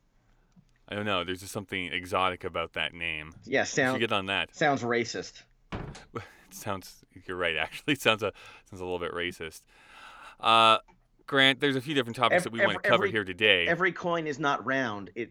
I don't know. There's just something exotic about that name. Yeah, sounds. You get on that. Sounds racist. It sounds. You're right. Actually, it sounds a it sounds a little bit racist. Uh, Grant, there's a few different topics every, that we every, want to cover every, here today. Every coin is not round. It,